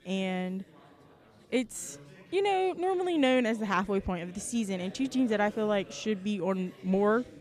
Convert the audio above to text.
and it's you know normally known as the halfway point of the season. And two teams that I feel like should be on more